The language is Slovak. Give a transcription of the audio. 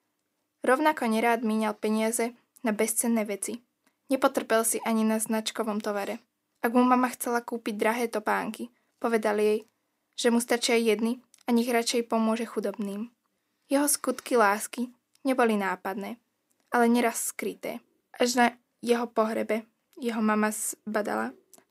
Rovnako nerád míňal peniaze na bezcenné veci. Nepotrpel si ani na značkovom tovare. Ak mu mama chcela kúpiť drahé topánky, povedal jej, že mu stačia jedny a nech radšej pomôže chudobným. Jeho skutky lásky neboli nápadné, ale neraz skryté až na jeho pohrebe jeho mama zbadala,